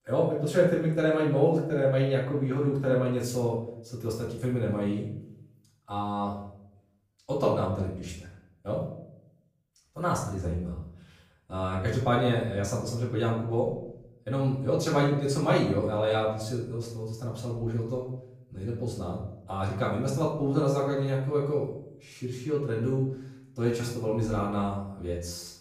jo, my potřebujeme firmy, které mají mout, které mají nějakou výhodu, které mají něco, co ty ostatní firmy nemají. A o tom nám tady píšte. Jo? To nás tady zajímá. Každopádně, já jsem to samozřejmě podívám, Kubo. Jenom, jo, třeba něco mají, jo? ale já prostě jo, z toho, co jste napsal, bohužel to nejde poznat. A říkám, investovat pouze na základě nějakého jako širšího trendu, to je často velmi zrádná věc.